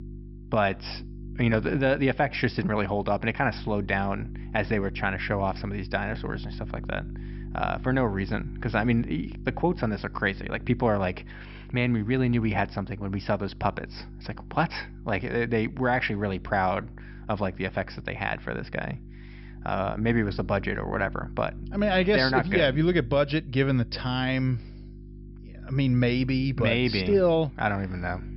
but you know the, the, the effects just didn't really hold up and it kind of slowed down as they were trying to show off some of these dinosaurs and stuff like that uh, for no reason because i mean e- the quotes on this are crazy like people are like man we really knew we had something when we saw those puppets it's like what like they, they were actually really proud of like the effects that they had for this guy uh, maybe it was the budget or whatever but i mean i guess if, yeah if you look at budget given the time I mean, maybe, maybe, but still... I don't even know.